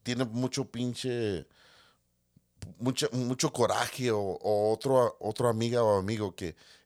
tiene mucho pinche. mucho, mucho coraje. O, o otro, otro amiga o amigo que